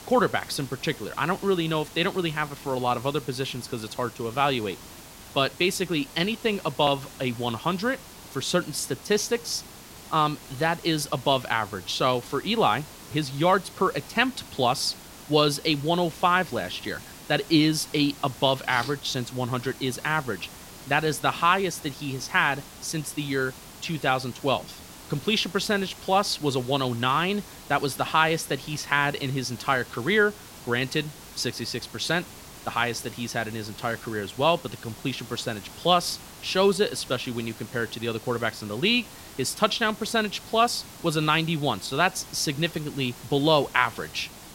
quarterbacks in particular. I don't really know if they don't really have it for a lot of other positions because it's hard to evaluate. But basically, anything above a 100 for certain statistics. Um, that is above average. So for Eli, his yards per attempt plus was a one hundred five last year. That is a above average since one hundred is average. That is the highest that he has had since the year two thousand twelve. Completion percentage plus was a one hundred nine. That was the highest that he's had in his entire career. Granted, sixty six percent the highest that he's had in his entire career as well but the completion percentage plus shows it especially when you compare it to the other quarterbacks in the league his touchdown percentage plus was a 91 so that's significantly below average